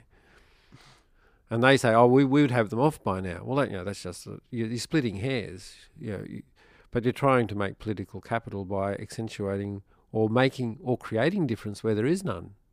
And they say, oh, we, we would have them off by now. Well, that, you know, that's just, a, you're splitting hairs. You know, you, but you're trying to make political capital by accentuating or making or creating difference where there is none